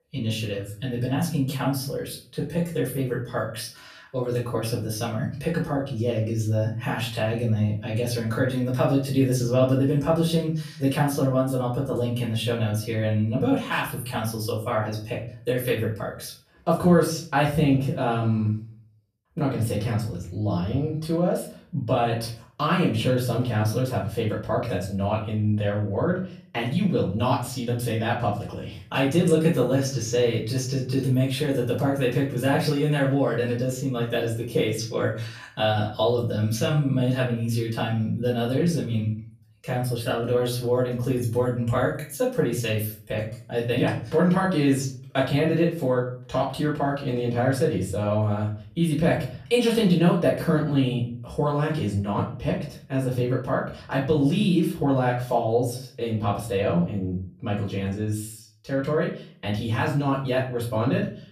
initiative and they've been asking counselors to pick their favorite parks over the course of the summer pick a park yeg is the hashtag and they i guess are encouraging the public to do this as well but they've been publishing the counselor ones and i'll put the link in the show notes here and about half of council so far has picked their favorite parks of course i think um I'm not going to say council is lying to us, but I am sure some councillors have a favorite park that's not in their ward, and you will not see them say that publicly. I did look at the list to say just to, to, to make sure that the park they picked was actually in their ward, and it does seem like that is the case for uh, all of them. Some might have an easier time than others. I mean, Council Salvador's ward includes Borden Park. It's a pretty safe pick, I think. Yeah, Borden Park is a candidate for. Top tier park in the entire city, so uh, easy pick. Interesting to note that currently Horlock is not picked as a favorite park. I believe Horlock falls in Papasteo in Michael Jans's territory, and he has not yet responded.